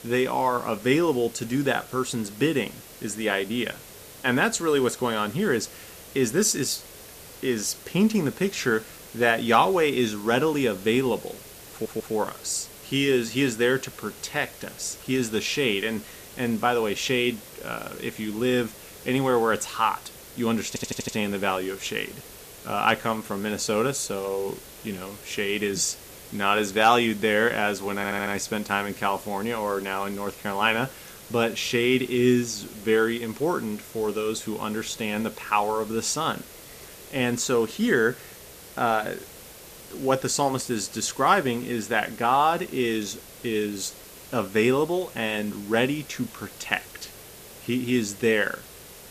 they are available to do that person's bidding. Is the idea. And that's really what's going on here is is this is is painting the picture that Yahweh is readily available for us. He is he is there to protect us. He is the shade and and by the way shade uh if you live anywhere where it's hot, you understand the value of shade. Uh, I come from Minnesota, so you know, shade is not as valued there as when I spent time in California or now in North Carolina, but shade is very important for those who understand the power of the sun. And so here, uh, what the psalmist is describing is that God is, is available and ready to protect. He, he is there.